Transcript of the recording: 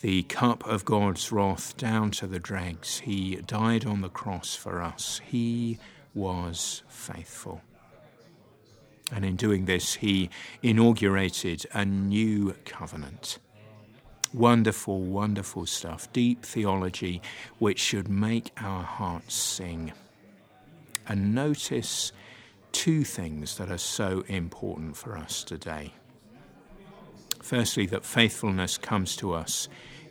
cup of God's wrath down to the dregs. He died on the cross for us. He was faithful. And in doing this, he inaugurated a new covenant. Wonderful, wonderful stuff. Deep theology, which should make our hearts sing. And notice. Two things that are so important for us today. Firstly, that faithfulness comes to us